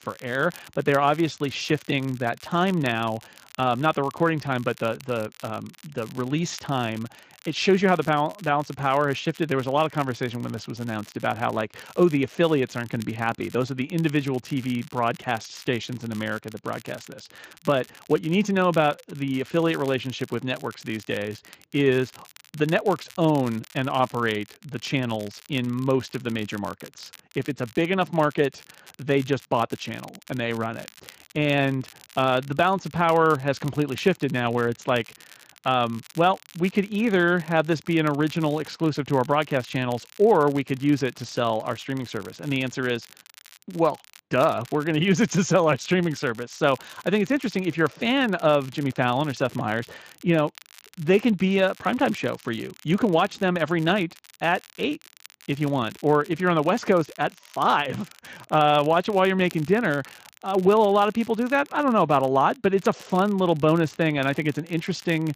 for air. But they're obviously shifting that time now—not um, the recording time, but the the um, the release time. It shows you how the balance of power has shifted. There was a lot of conversation when this was announced about how, like, oh, the affiliates aren't going to be happy. Those are the individual TV broadcast stations in America that broadcast this. But what you need to know about the affiliate relationship with networks these days is. The networks own and operate the channels in most of the major markets. If it's a big enough market, they just bought the channel and they run it. And uh, the balance of power has completely shifted now, where it's like, um, well, we could either have this be an original exclusive to our broadcast channels or we could use it to sell our streaming service. And the answer is, well, duh, we're going to use it to sell our streaming service. So I think it's interesting if you're a fan of Jimmy Fallon or Seth Meyers, you know. They can be a primetime show for you. You can watch them every night at eight, if you want, or if you're on the West Coast at five. Uh, watch it while you're making dinner. Uh, will a lot of people do that? I don't know about a lot, but it's a fun little bonus thing, and I think it's an interesting.